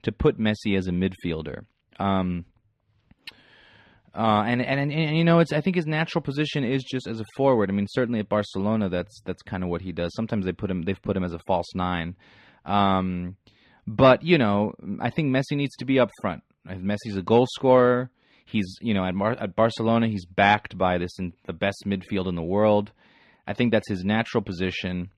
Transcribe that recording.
to put Messi as a midfielder, um, uh, and, and, and, and you know, it's, I think his natural position is just as a forward. I mean, certainly at Barcelona, that's that's kind of what he does. Sometimes they put him, they've put him as a false nine, um, but you know, I think Messi needs to be up front. Messi's a goal scorer. He's you know at, Mar- at Barcelona, he's backed by this in- the best midfield in the world. I think that's his natural position,